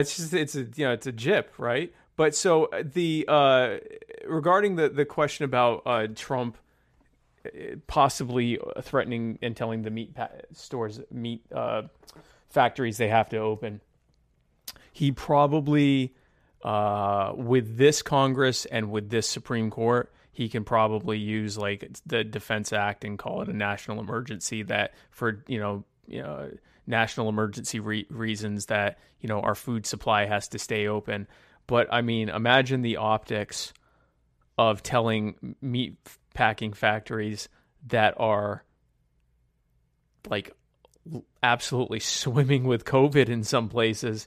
it's just, it's a you know, it's a gyp, right? But so the uh, regarding the the question about uh, Trump possibly threatening and telling the meat pa- stores meat uh, factories they have to open, he probably, uh, with this Congress and with this Supreme Court, he can probably use like the Defense Act and call it a national emergency. That for you know, you know national emergency re- reasons, that you know our food supply has to stay open. But I mean, imagine the optics of telling meat f- packing factories that are like absolutely swimming with COVID in some places